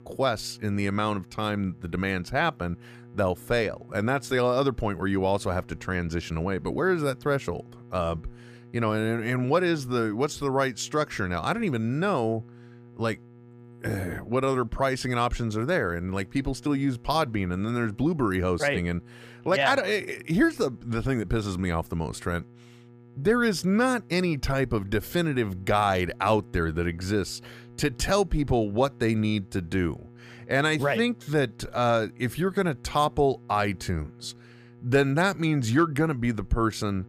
in the amount of time the demands happen they'll fail and that's the other point where you also have to transition away but where is that threshold uh you know and, and what is the what's the right structure now i don't even know like what other pricing and options are there and like people still use podbean and then there's blueberry hosting right. and like yeah. I don't, here's the the thing that pisses me off the most Trent there is not any type of definitive guide out there that exists to tell people what they need to do and I right. think that uh if you're gonna topple iTunes then that means you're gonna be the person